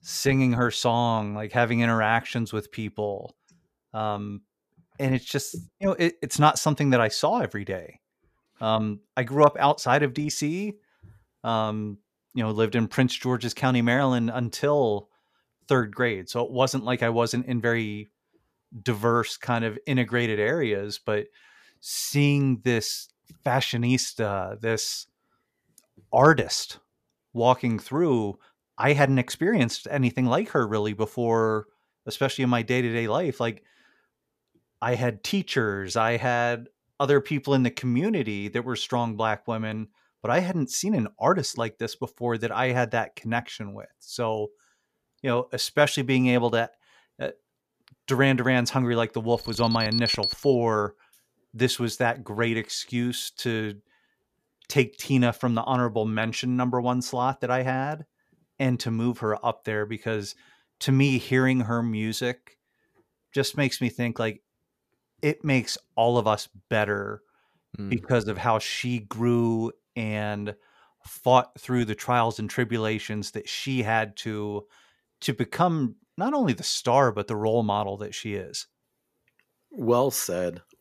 singing her song, like having interactions with people. Um, and it's just, you know, it, it's not something that I saw every day. Um, I grew up outside of DC, um, you know, lived in Prince George's County, Maryland until third grade. So it wasn't like I wasn't in very diverse, kind of integrated areas, but seeing this fashionista, this artist, Walking through, I hadn't experienced anything like her really before, especially in my day to day life. Like, I had teachers, I had other people in the community that were strong black women, but I hadn't seen an artist like this before that I had that connection with. So, you know, especially being able to, uh, Duran Duran's Hungry Like the Wolf was on my initial four. This was that great excuse to, take Tina from the honorable mention number 1 slot that I had and to move her up there because to me hearing her music just makes me think like it makes all of us better mm-hmm. because of how she grew and fought through the trials and tribulations that she had to to become not only the star but the role model that she is well said